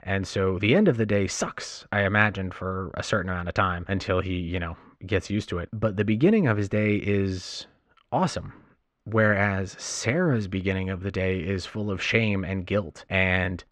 and so the end of the day sucks i imagine for a certain amount of time until he you know gets used to it but the beginning of his day is awesome whereas sarah's beginning of the day is full of shame and guilt and